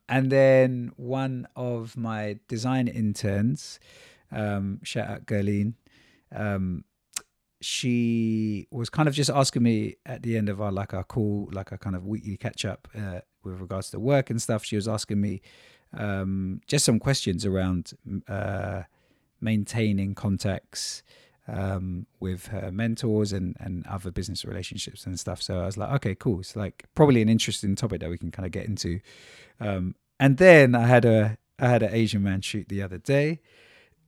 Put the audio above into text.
and then one of my design interns, um, shout out Gerleen, um, she was kind of just asking me at the end of our like our call, like a kind of weekly catch up uh, with regards to work and stuff. She was asking me um, just some questions around uh, maintaining contacts um, with her mentors and and other business relationships and stuff. So I was like, okay, cool. It's like probably an interesting topic that we can kind of get into. Um, and then I had a I had an Asian man shoot the other day,